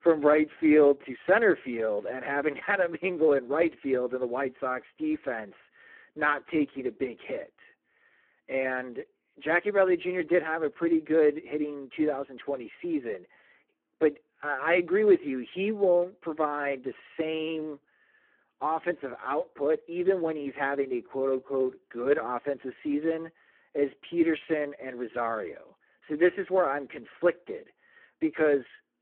from right field to center field and having Adam Engel in right field in the White Sox defense not taking a big hit. And Jackie Bradley Jr. did have a pretty good hitting 2020 season. But I agree with you, he won't provide the same offensive output, even when he's having a quote-unquote good offensive season, is Peterson and Rosario. See, this is where I'm conflicted. Because